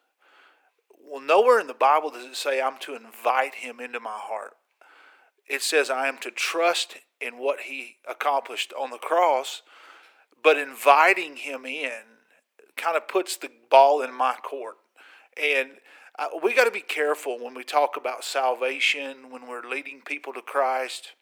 Well, nowhere in the Bible does it say I'm to invite him into my heart. It says I am to trust in what he accomplished on the cross, but inviting him in kind of puts the ball in my court. And uh, we got to be careful when we talk about salvation, when we're leading people to Christ,